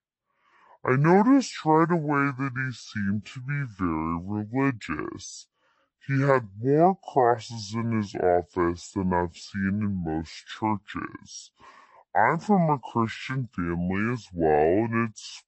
I noticed right away that he seemed to be very religious. He had more crosses in his office than I've seen in most churches. I'm from a Christian family as well, and it's